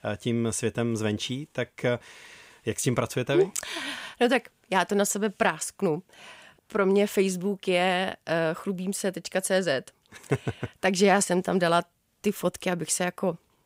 tím světem zvenčí. Tak jak s tím pracujete vy? No tak já to na sebe prásknu. Pro mě Facebook je .cz. takže já jsem tam dala ty fotky, abych se jako